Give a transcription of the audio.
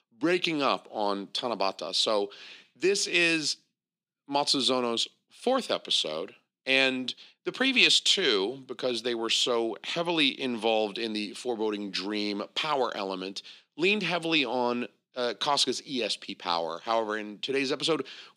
breaking up on Tanabata. So this is Matsuzono's fourth episode, and the previous two because they were so heavily involved in the foreboding dream power element leaned heavily on Koska's uh, ESP power however in today's episode